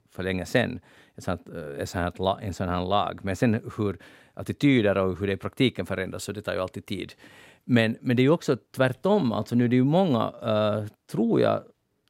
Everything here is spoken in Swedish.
för länge sedan. En sån, här, en sån här lag. Men sen hur attityder och hur det i praktiken förändras, så det tar ju alltid tid. Men, men det är ju också tvärtom. Alltså nu är det ju många, uh, tror jag